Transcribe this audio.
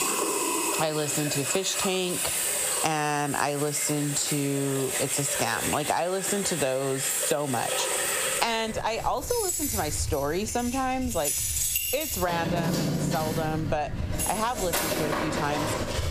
I listened to Fish Tank and i listen to it's a scam like i listen to those so much and i also listen to my story sometimes like it's random and seldom but i have listened to it a few times